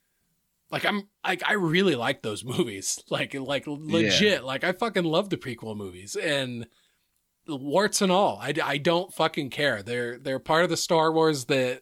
like I'm like I really like those movies. Like like legit. Yeah. Like I fucking love the prequel movies and warts and all. i d I don't fucking care. They're they're part of the Star Wars that